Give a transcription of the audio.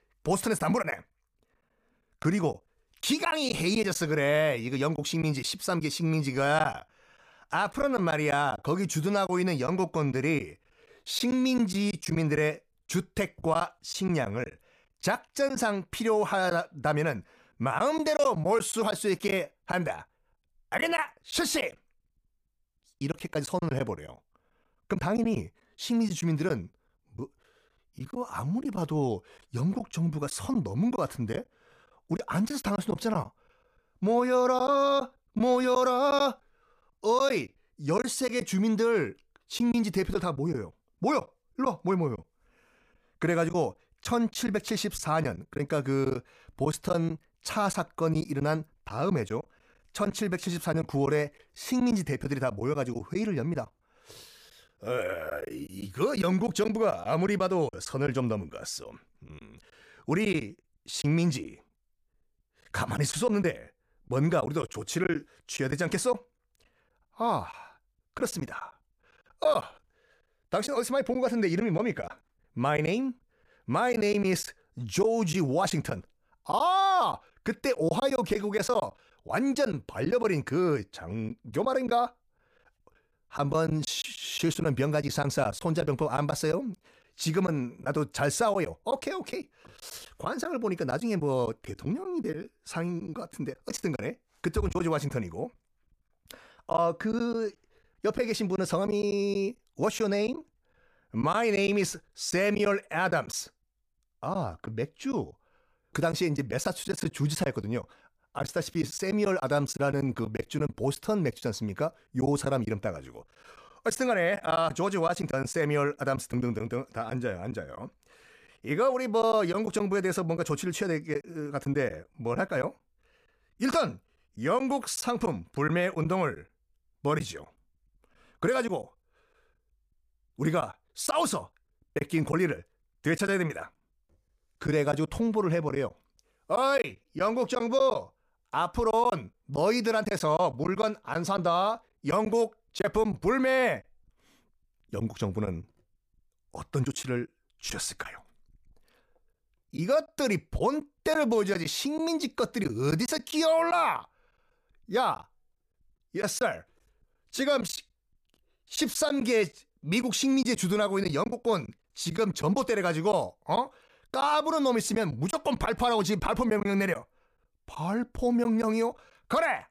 보스턴에서 다 물어내. 그리고 기강이 해이해져서 그래. 이거 영국 식민지 13개 식민지가 앞으로는 말이야 거기 주둔하고 있는 영국군들이 식민지 주민들의 주택과 식량을 작전상 필요하다면은 마음대로 몰수할 수 있게 한다. 알겠나, 실시. 이렇게까지 선언을 해보려요. 그럼 당연히 식민지 주민들은 뭐 이거 아무리 봐도 영국 정부가 선 넘은 것 같은데 우리 앉아서 당할 순 없잖아 모여라 모여라 어이 열세 개 주민들 식민지 대표들 다 모여요 모여 일로 와 모여 모여 그래가지고 1774년 그러니까 그 보스턴 차 사건이 일어난 다음 해죠 1774년 9월에 식민지 대표들이 다 모여가지고 회의를 엽니다. 어, 이거 영국 정부가 아무리 봐도 선을 좀 넘은 것 같소 음, 우리 식민지 가만히 있수 없는데 뭔가 우리도 조치를 취해야 되지 않겠소? 아 그렇습니다 어 당신 어디서 많이 본것 같은데 이름이 뭡니까? My name? My name is George Washington 아 그때 오하이오 계곡에서 완전 발려버린 그 장교말인가? 한번 실수는 몇가지 상사, 손자병포 안 봤어요? 지금은 나도 잘 싸워요. 오케이, 오케이. 관상을 보니까 나중에 뭐 대통령이 될 상인 것 같은데. 어쨌든 간에. 그쪽은 조지 워싱턴이고. 어, 그 옆에 계신 분은 성함이, what's your name? My name is Samuel Adams. 아, 그 맥주. 그 당시에 이제 메사추세츠 주지사였거든요. 아시다시피 세미얼 아담스라는 그 맥주는 보스턴 맥주잖습니까? 요 사람 이름 따가지고 어쨌든간에 아, 조지 워싱턴, 세미얼 아담스 등등등등 다 앉아요, 앉아요. 이거 우리 뭐 영국 정부에 대해서 뭔가 조치를 취해야 되게 같은데 뭘 할까요? 일단 영국 상품 불매 운동을 벌이죠 그래가지고 우리가 싸워서 뺏긴 권리를 되찾아야 됩니다. 그래가지고 통보를 해버려요. 어이 영국 정부. 앞으로는 너희들한테서 물건 안 산다 영국 제품 불매 영국 정부는 어떤 조치를 취했을까요 이것들이 본때를 보여줘야지 식민지 것들이 어디서 기어올라 야 옛살. Yes, 지금 13개 미국 식민지에 주둔하고 있는 영국군 지금 전부 때려가지고 어 까부른 놈 있으면 무조건 발포하라고 지금 발포 명령 내려 발포명령이요? 그래!